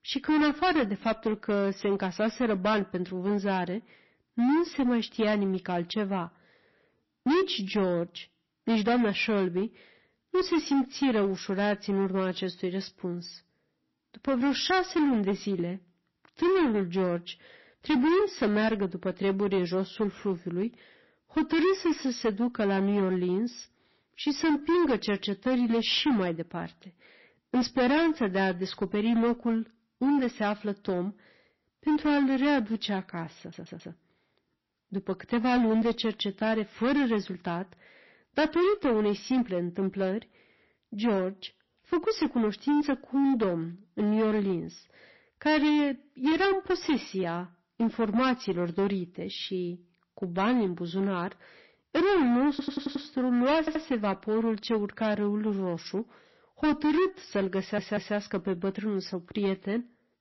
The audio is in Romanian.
și că, în afară de faptul că se încasaseră bani pentru vânzare, nu se mai știa nimic altceva. Nici George, nici doamna Shelby nu se simțiră ușurați în urma acestui răspuns. După vreo șase luni de zile, tânărul George, trebuind să meargă după treburi în josul fluviului, hotărâse să se ducă la New Orleans și să împingă cercetările și mai departe, în speranța de a descoperi locul unde se află Tom pentru a-l readuce acasă. După câteva luni de cercetare fără rezultat, datorită unei simple întâmplări, George făcuse cunoștință cu un domn în New Orleans, care era în posesia informațiilor dorite și cu bani în buzunar, eroul nostru luase vaporul ce urca râul roșu, hotărât să-l găsească pe bătrânul său prieten